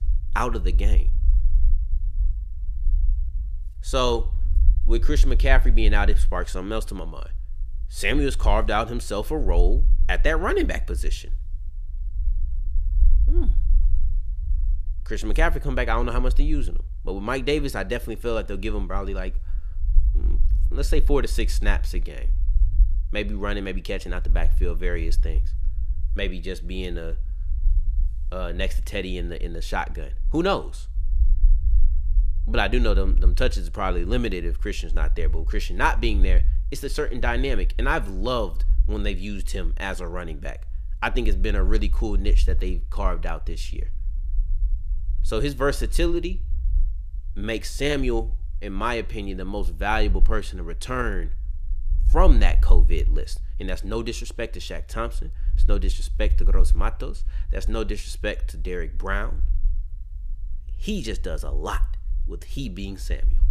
out of the game. So, with Christian McCaffrey being out, it sparked something else to my mind. Samuels carved out himself a role at that running back position. Hmm. Christian McCaffrey come back, I don't know how much they're using him. But with Mike Davis, I definitely feel like they'll give him probably like, let's say, four to six snaps a game. Maybe running, maybe catching out the backfield, various things. Maybe just being a uh, next to Teddy in the in the shotgun. Who knows? But I do know them. Them touches are probably limited if Christian's not there. But with Christian not being there, it's a certain dynamic. And I've loved when they've used him as a running back. I think it's been a really cool niche that they've carved out this year. So his versatility makes Samuel, in my opinion, the most valuable person to return from that COVID list. And that's no disrespect to Shaq Thompson. It's no disrespect to Gros Matos. That's no disrespect to Derrick Brown. He just does a lot with he being Samuel.